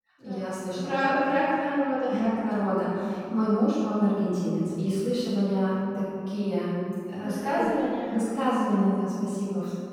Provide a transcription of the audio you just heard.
Да. Я слышала. Вра... Враг народа. Враг народа. Мой муж, он аргентинец. И слышала я такие... высказывания. Высказывания. да, спасибо.